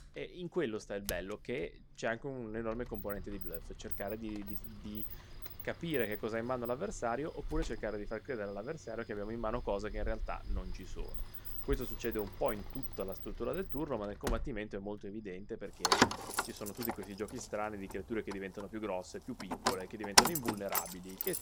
E in quello sta il bello che c'è anche un enorme componente di bluff. Cercare di, di, di capire che cosa ha in mano l'avversario. Oppure cercare di far credere all'avversario che abbiamo in mano cose che in realtà non ci sono. Questo succede un po' in tutta la struttura del turno, ma nel combattimento è molto evidente perché ci sono tutti questi giochi strani di creature che diventano più grosse, più piccole, che diventano invulnerabili, che